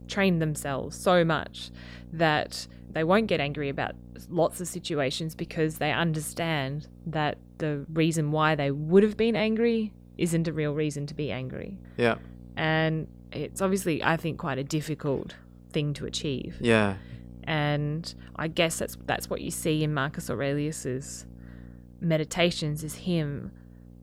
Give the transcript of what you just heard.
train themselves so much that they won't get angry about lots of situations because they understand that the reason why they would have been angry isn't a real reason to be angry. Yeah. And it's obviously I think quite a difficult thing to achieve. Yeah. And I guess that's that's what you see in Marcus Aurelius's meditations is him